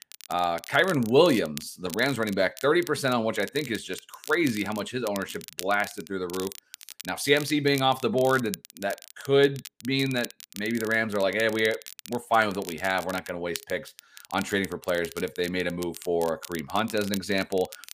uh, kyron williams the rams running back 30% on which i think is just crazy how much his ownership blasted through the roof now cmc being off the board that that could mean that maybe the rams are like hey we – we're fine with what we have we're not going to waste picks on trading for players but if they made a move for kareem hunt as an example